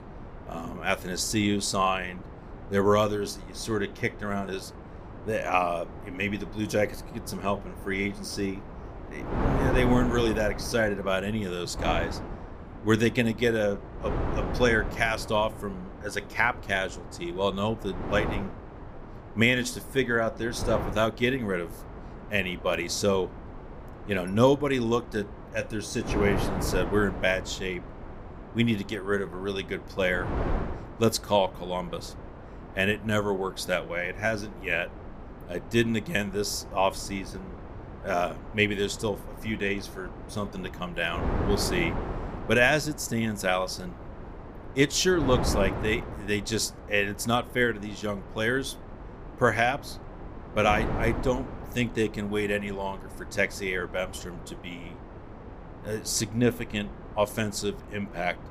Athanasiu signed. There were others that you sort of kicked around as they, uh, maybe the Blue Jackets could get some help in free agency. You know, they weren't really that excited about any of those guys. Were they going to get a, a a player cast off from as a cap casualty? Well, no. The Lightning managed to figure out their stuff without getting rid of anybody. So, you know, nobody looked at at their situation and said, "We're in bad shape. We need to get rid of a really good player." Let's call Columbus. And it never works that way. It hasn't yet. It didn't again this off season. Uh, maybe there's still a few days for something to come down we'll see but as it stands allison it sure looks like they they just and it's not fair to these young players perhaps but i i don't think they can wait any longer for Texier or bamstrom to be a significant offensive impact